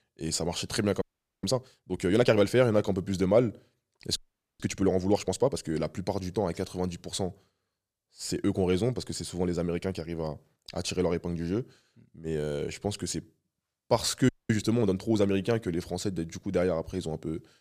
Et ça marchait très bien comme ça. Donc il euh, y en a qui arrivent à le faire, il y en a qui ont un peu plus de mal. Est-ce que tu peux leur en vouloir Je ne pense pas. Parce que la plupart du temps, à 90%, c'est eux qui ont raison. Parce que c'est souvent les Américains qui arrivent à, à tirer leur épingle du jeu. Mais euh, je pense que c'est parce que justement, on donne trop aux Américains que les Français, du coup, derrière après, ils ont un peu,